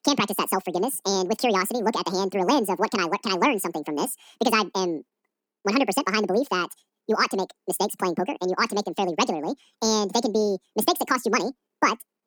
can practice that self-forgiveness and with curiosity look at the hand through a lens of what can I learn can I learn something from this because I am 100% behind the belief that you ought to make mistakes playing poker and you ought to make them fairly regularly and they can be mistakes that cost you money but